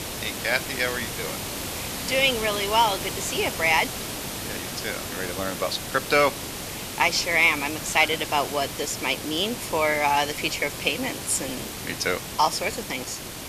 Hey, Kathy, how are you doing? Doing really well. Good to see you, Brad. Yeah, you too. You ready to learn about some crypto? i sure am i'm excited about what this might mean for uh, the future of payments and me too all sorts of things